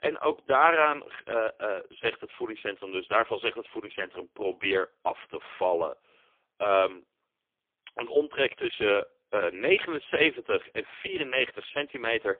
En ook daaraan uh, uh, zegt het voedingscentrum. Dus daarvan zegt het voedingscentrum. Probeer af te vallen. Um, een omtrek tussen uh, 79 en 94 centimeter.